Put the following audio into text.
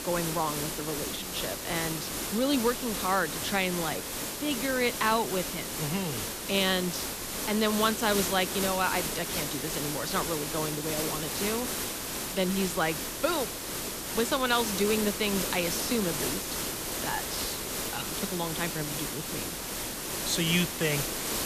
going wrong with the relationship and really working hard to try and like figure it out with him mm-hmm. and and then once I was like you know what I, I can't do this anymore it's not really going the way I want it to then he's like boom with someone else doing the things I assume at least that um, took a long time for him to do with me so you think